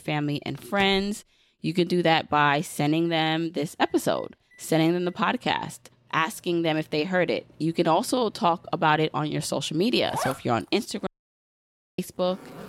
family and friends you can do that by sending them this episode sending them the podcast asking them if they heard it you can also talk about it on your social media so if you're on instagram facebook